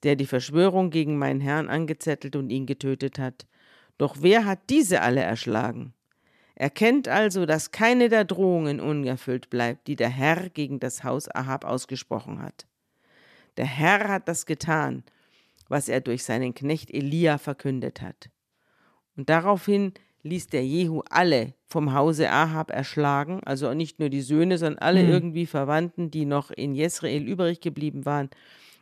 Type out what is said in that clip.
der die Verschwörung gegen meinen Herrn angezettelt und ihn getötet hat. Doch wer hat diese alle erschlagen? Erkennt also, dass keine der Drohungen unerfüllt bleibt, die der Herr gegen das Haus Ahab ausgesprochen hat. Der Herr hat das getan, was er durch seinen Knecht Elia verkündet hat. Und daraufhin ließ der Jehu alle vom Hause Ahab erschlagen, also nicht nur die Söhne, sondern alle hm. irgendwie Verwandten, die noch in Jezreel übrig geblieben waren,